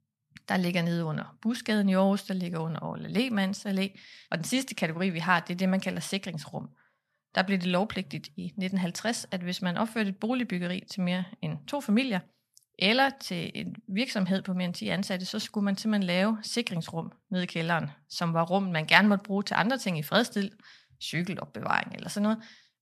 Der ligger nede under busgaden i Aarhus, der ligger under aal lemans, Allé. Og den sidste kategori, vi har, det er det, man kalder sikringsrum. Der blev det lovpligtigt i 1950, at hvis man opførte et boligbyggeri til mere end to familier, eller til en virksomhed på mere end 10 ansatte, så skulle man simpelthen lave sikringsrum nede i kælderen, som var rum, man gerne måtte bruge til andre ting i fredstil, cykelopbevaring eller sådan noget,